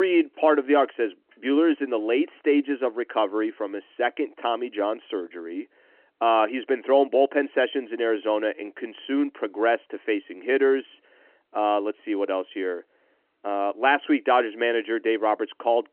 part of the arc says bueller is in the late stages of recovery from his second tommy john surgery uh, he's been throwing bullpen sessions in Arizona and can soon progress to facing hitters. Uh, let's see what else here. Uh, last week, Dodgers manager Dave Roberts called